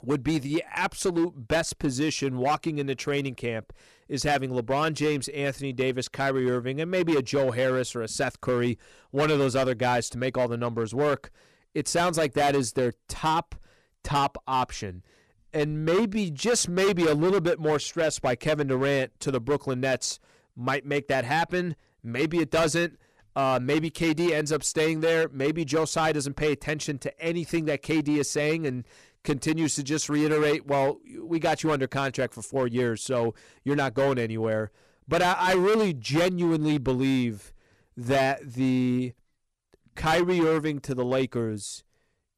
would be the absolute best position walking in the training camp is having LeBron James, Anthony Davis, Kyrie Irving, and maybe a Joe Harris or a Seth Curry, one of those other guys to make all the numbers work. It sounds like that is their top, top option. And maybe just maybe a little bit more stress by Kevin Durant to the Brooklyn Nets might make that happen. Maybe it doesn't. Uh, maybe KD ends up staying there. Maybe Joe Sai doesn't pay attention to anything that KD is saying and Continues to just reiterate. Well, we got you under contract for four years, so you're not going anywhere. But I really, genuinely believe that the Kyrie Irving to the Lakers